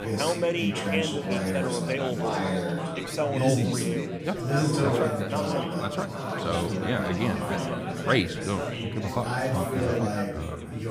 how many candidates that are available excel in all three areas yeah that's right not many that's right so yeah again uh, race don't don't give a fuck don't give a fuck um,